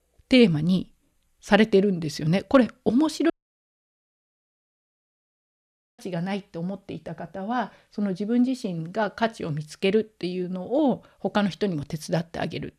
テーマにされてるんですよね。これ面白値がないと思っていた方はその自分自身が価値を見つけるっていうのを他の人にも手伝ってあげる